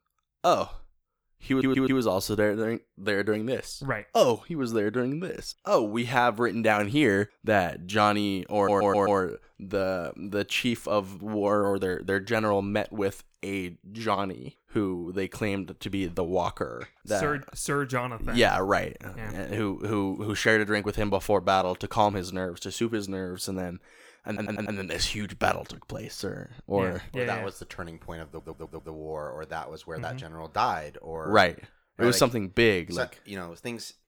oh, he was also there during, there during this. Right. Oh, he was there during this. Oh, we have written down here that Johnny or the the chief of war or their their general met with a Johnny. Who they claimed to be the walker, that, Sir Sir Jonathan. Yeah, right. Yeah. Uh, who who who shared a drink with him before battle to calm his nerves, to soothe his nerves, and then, and then this huge battle took place, or or, yeah. Yeah, or that yeah, was yeah. the turning point of the war, or that was where mm-hmm. that general died, or right, right it was like, something big, so, like you know things,